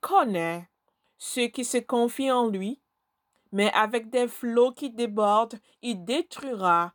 connaît ceux qui se confient en lui. Mais avec des flots qui débordent, il détruira